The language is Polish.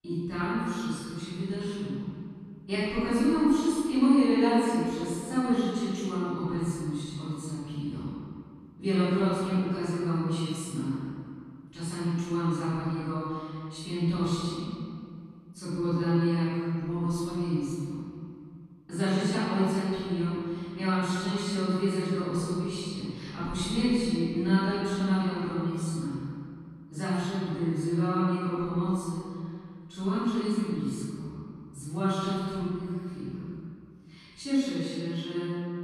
i tam wszystko się wydarzyło. Jak pokazują wszystkie moje relacje, przez całe życie czułam obecność Ojca Pio. Wielokrotnie ukazywał mi się w snach. Czasami czułam zapach jego świętości, co było dla mnie jak błogosławieństwo. Za życia ojca Pio miałam szczęście odwiedzać go osobiście, a po śmierci nadal przemawiał do mnie w snach. Zawsze, gdy wzywałam jego pomocy, czułam, że jest blisko, zwłaszcza w trudnych chwilach. Cieszę się, że